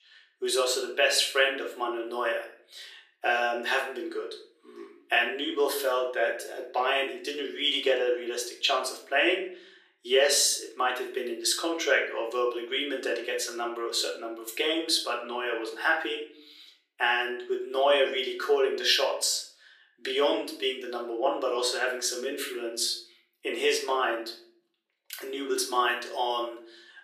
who is also the best friend of Manuel Neuer, um, haven't been good. Mm. And Nubel felt that at Bayern he didn't really get a realistic chance of playing. Yes, it might have been in this contract or verbal agreement that he gets a number, of, a certain number of games. But Neuer wasn't happy, and with Neuer really calling the shots, beyond being the number one, but also having some influence in his mind, Nübel's mind on